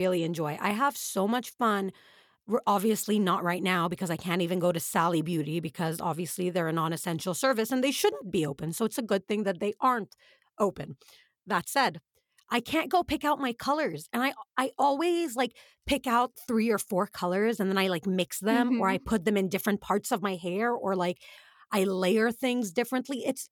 enjoy. I have so much fun. Obviously not right now because I can't even go to Sally Beauty because obviously they're a non-essential service and they shouldn't be open. So it's a good thing that they aren't open. That said, I can't go pick out my colors. And I I always like pick out three or four colors and then I like mix them mm-hmm. or I put them in different parts of my hair or like I layer things differently. It's